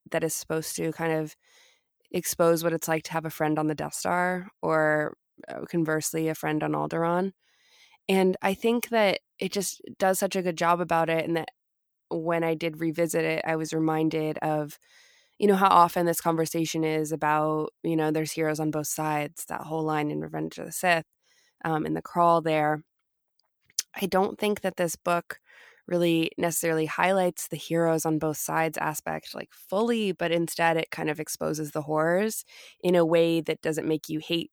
that is supposed to kind of expose what it's like to have a friend on the Death Star, or conversely, a friend on Alderaan. And I think that it just does such a good job about it. And that when I did revisit it, I was reminded of, you know, how often this conversation is about, you know, there's heroes on both sides. That whole line in *Revenge of the Sith* in um, the crawl there. I don't think that this book. Really necessarily highlights the heroes on both sides aspect like fully, but instead it kind of exposes the horrors in a way that doesn't make you hate